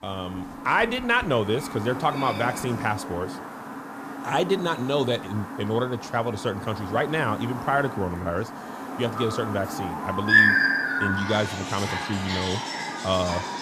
I did not know this because they're talking about vaccine passports. I did not know that in in order to travel to certain countries right now, even prior to coronavirus, you have to get a certain vaccine. I believe in you guys in the comments, I'm sure you know. Uh